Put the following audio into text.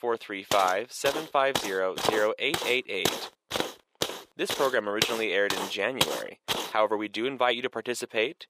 750 0888. This program originally aired in January. However, we do invite you to participate